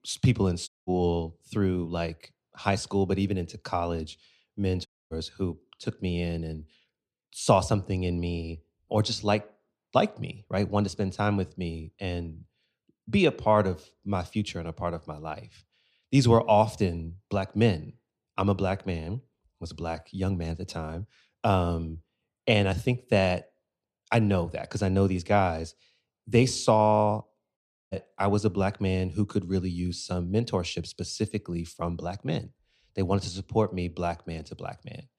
people in school through like high school, but even into college mentors who took me in and saw something in me, or just like liked me, right? wanted to spend time with me and be a part of my future and a part of my life. These were often black men. I'm a black man. was a black young man at the time. Um, and I think that I know that, because I know these guys. They saw that I was a black man who could really use some mentorship specifically from black men. They wanted to support me, black man to black man.